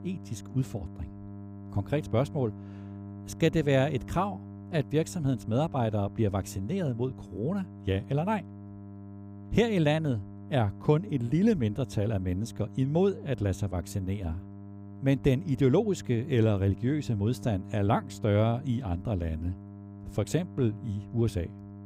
etisk udfordring. Konkret spørgsmål. Skal det være et krav, at virksomhedens medarbejdere bliver vaccineret mod corona? Ja eller nej? Her i landet er kun et lille mindretal af mennesker imod at lade sig vaccinere. Men den ideologiske eller religiøse modstand er langt større i andre lande. For eksempel i USA.